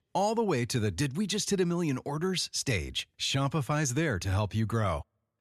all the way to the did we just hit a million orders stage shopify's there to help you grow